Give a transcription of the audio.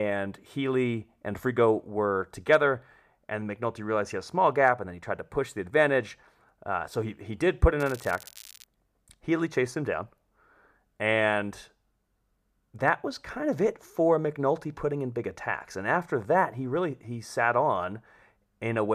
Healy and Frigo were together, and McNulty realized he had a small gap, and then he tried to push the advantage. Uh, so he he did put in an attack. Healy chased him down. and that was kind of it for McNulty putting in big attacks. And after that, he really he sat on in a